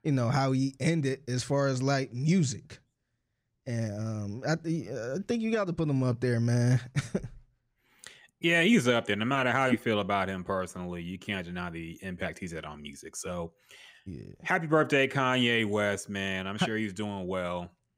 you know how he ended, as far as like music. And um I, th- I think you got to put him up there, man. yeah, he's up there. No matter how you feel about him personally, you can't deny the impact he's had on music. So, yeah. happy birthday, Kanye West, man. I'm sure he's doing well.